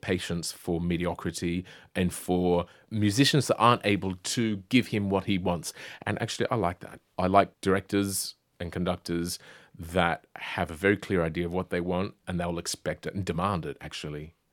patience for mediocrity and for musicians that aren't able to give him what he wants. And actually, I like that. I like directors and conductors that have a very clear idea of what they want and they'll expect it and demand it actually.